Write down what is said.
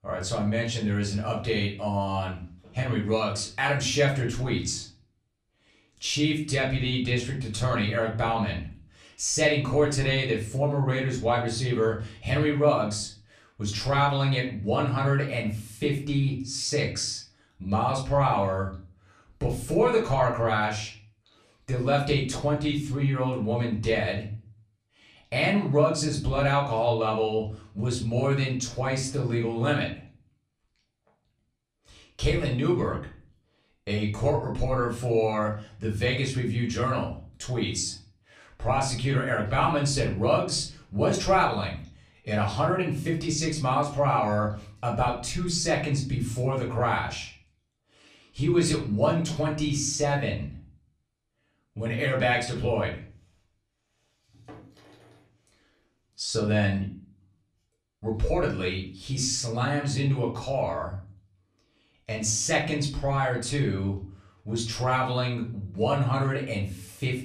All right, so I mentioned there is an update on Henry Ruggs. Adam Schefter tweets. Chief Deputy District Attorney Eric Bauman. Setting court today that former Raiders wide receiver Henry Ruggs was traveling at 156 miles per hour before the car crash that left a 23-year-old woman dead, and Ruggs's blood alcohol level was more than twice the legal limit. Caitlin Newberg, a court reporter for the Vegas Review Journal, tweets. Prosecutor Eric Bauman said Ruggs was traveling at 156 miles per hour about two seconds before the crash. He was at 127 when airbags deployed. So then, reportedly, he slams into a car and seconds prior to. Was traveling